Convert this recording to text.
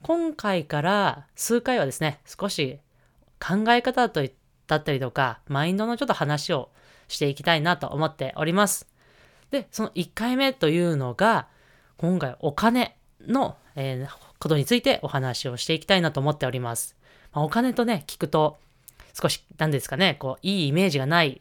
今回から数回はですね少し考え方だったりとかマインドのちょっと話をしていきたいなと思っておりますでその1回目というのが今回お金の、えー、ことについてお話をしていきたいなと思っております、まあ、お金とね聞くと少し何ですかねこういいイメージがない